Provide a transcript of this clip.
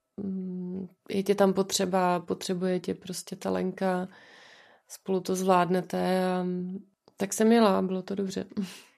je tě tam potřeba, potřebuje tě prostě ta Lenka, spolu to zvládnete. A tak jsem jela, bylo to dobře.